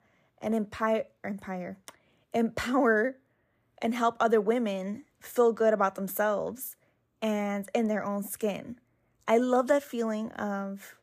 and empire empire empower and help other women feel good about themselves and in their own skin. I love that feeling of